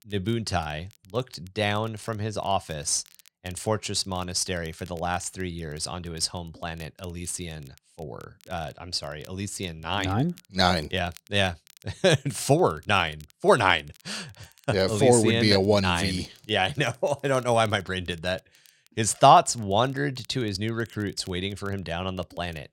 Nabuntai looked down from his office and fortress monastery for the last three years onto his home planet, Elysian 4. Uh, I'm sorry, Elysian IX. 9. 9? 9. Yeah, yeah. four nine four nine. Yeah, Elysian, four would be a one. Nine. V. Yeah, I know. I don't know why my brain did that. His thoughts wandered to his new recruits waiting for him down on the planet.